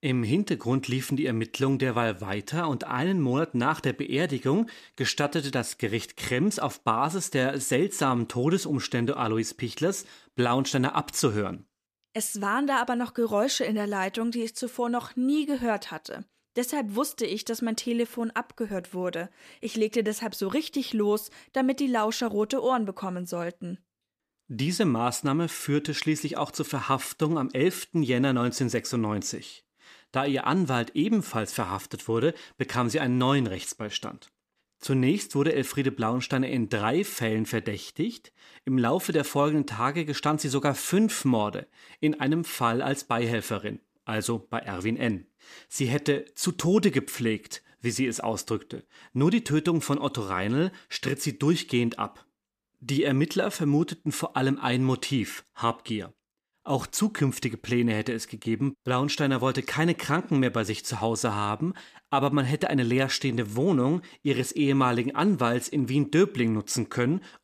Im Hintergrund liefen die Ermittlungen derweil weiter und einen Monat nach der Beerdigung gestattete das Gericht Krems auf Basis der seltsamen Todesumstände Alois Pichtlers, Blauensteiner abzuhören. Es waren da aber noch Geräusche in der Leitung, die ich zuvor noch nie gehört hatte. Deshalb wusste ich, dass mein Telefon abgehört wurde. Ich legte deshalb so richtig los, damit die Lauscher rote Ohren bekommen sollten. Diese Maßnahme führte schließlich auch zur Verhaftung am 11. Jänner 1996. Da ihr Anwalt ebenfalls verhaftet wurde, bekam sie einen neuen Rechtsbeistand. Zunächst wurde Elfriede Blauensteiner in drei Fällen verdächtigt. Im Laufe der folgenden Tage gestand sie sogar fünf Morde in einem Fall als Beihelferin. Also bei Erwin N. Sie hätte zu Tode gepflegt, wie sie es ausdrückte. Nur die Tötung von Otto Reinl stritt sie durchgehend ab. Die Ermittler vermuteten vor allem ein Motiv, Habgier. Auch zukünftige Pläne hätte es gegeben. Blauensteiner wollte keine Kranken mehr bei sich zu Hause haben, aber man hätte eine leerstehende Wohnung ihres ehemaligen Anwalts in Wien-Döbling nutzen können,